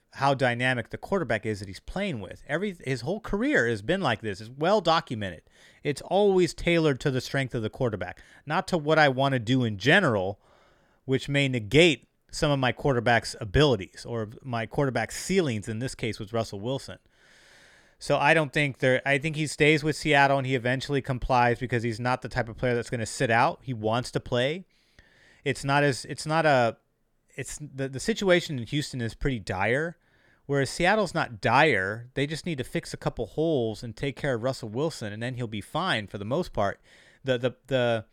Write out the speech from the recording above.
how dynamic the quarterback is that he's playing with. Every his whole career has been like this. It's well documented. It's always tailored to the strength of the quarterback, not to what I want to do in general, which may negate some of my quarterback's abilities or my quarterback ceilings in this case was Russell Wilson. So I don't think there I think he stays with Seattle and he eventually complies because he's not the type of player that's going to sit out. He wants to play. It's not as it's not a it's the, the situation in Houston is pretty dire whereas seattle's not dire they just need to fix a couple holes and take care of russell wilson and then he'll be fine for the most part the, the, the,